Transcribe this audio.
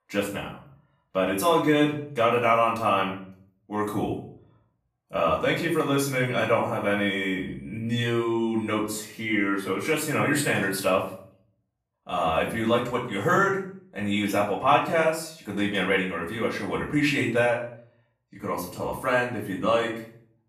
just now. But it's all good. Got it out on time. We're cool. Uh, thank you for listening. I don't have any new notes here. So it's just, you know, your standard stuff. Uh, if you liked what you heard and you use Apple Podcasts, you could leave me a rating or review. I sure would appreciate that. You could also tell a friend if you'd like.